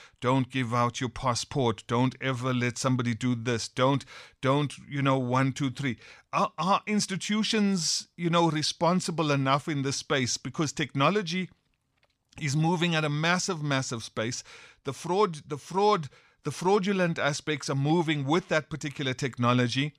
don't give out your passport, don't ever let somebody do this, don't, don't, you know, one, two, three. Are, are institutions, you know, responsible enough in this space? Because technology is moving at a massive, massive space. The fraud, the fraud, the fraudulent aspects are moving with that particular technology.